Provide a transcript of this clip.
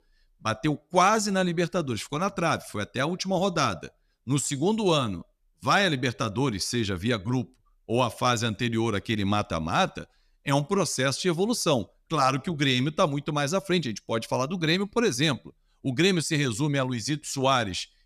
bateu quase na Libertadores, ficou na trave, foi até a última rodada. No segundo ano, vai a Libertadores, seja via grupo ou a fase anterior àquele mata-mata, é um processo de evolução. Claro que o Grêmio está muito mais à frente. A gente pode falar do Grêmio, por exemplo. O Grêmio se resume a Luizito Soares